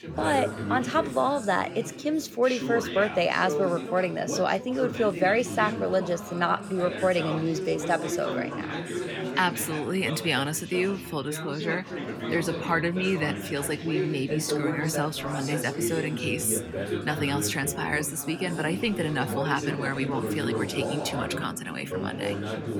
But on top of all of that, it's Kim's 41st birthday as we're recording this. So I think it would feel very sacrilegious to not be recording a news based episode right now. Absolutely. And to be honest with you, full disclosure, there's a part of me that feels like we may be screwing ourselves for Monday's episode in case nothing else transpires this weekend. But I think that enough will happen where we won't feel like we're taking too much content away from Monday.